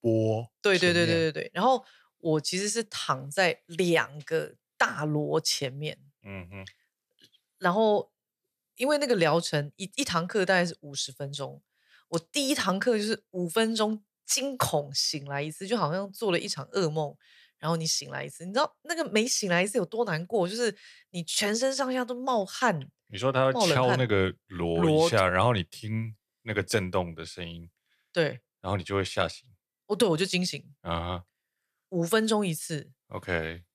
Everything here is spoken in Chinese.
。对,对对对对对对。然后我其实是躺在两个大锣前面。嗯嗯，然后因为那个疗程一一堂课大概是五十分钟，我第一堂课就是五分钟惊恐醒来一次，就好像做了一场噩梦，然后你醒来一次，你知道那个没醒来一次有多难过？就是你全身上下都冒汗。你说他要敲那个锣一下，然后你听那个震动的声音，对，然后你就会吓醒。哦、oh,，对我就惊醒啊，五、uh-huh. 分钟一次。OK，